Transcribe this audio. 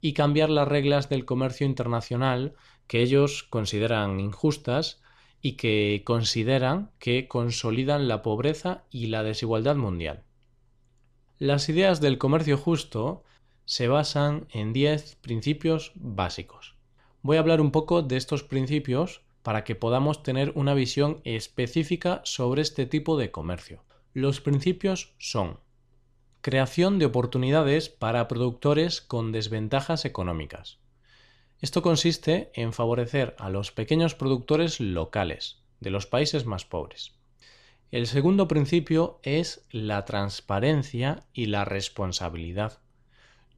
y cambiar las reglas del comercio internacional que ellos consideran injustas y que consideran que consolidan la pobreza y la desigualdad mundial. Las ideas del comercio justo se basan en 10 principios básicos. Voy a hablar un poco de estos principios para que podamos tener una visión específica sobre este tipo de comercio. Los principios son creación de oportunidades para productores con desventajas económicas. Esto consiste en favorecer a los pequeños productores locales de los países más pobres. El segundo principio es la transparencia y la responsabilidad.